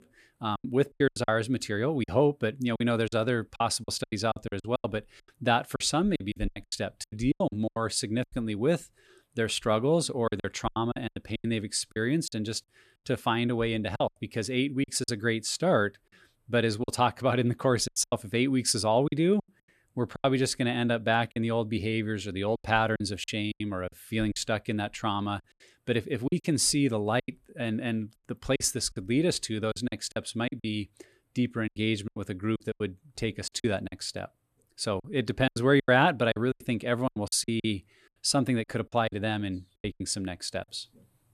Um, with pure desires material we hope but you know we know there's other possible studies out there as well but that for some may be the next step to deal more significantly with their struggles or their trauma and the pain they've experienced and just to find a way into health because eight weeks is a great start but as we'll talk about in the course itself if eight weeks is all we do we're probably just going to end up back in the old behaviors or the old patterns of shame or of feeling stuck in that trauma but if, if we can see the light and and the place this could lead us to those next steps might be deeper engagement with a group that would take us to that next step so it depends where you're at but i really think everyone will see something that could apply to them in taking some next steps